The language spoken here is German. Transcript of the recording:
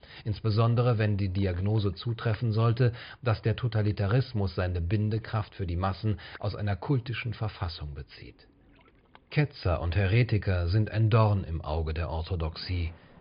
insbesondere wenn die Diagnose zutreffen sollte, dass der Totalitarismus seine Bindekraft für die Massen aus einer kultischen Verfassung bezieht. Ketzer und Heretiker sind ein Dorn im Auge der Orthodoxie,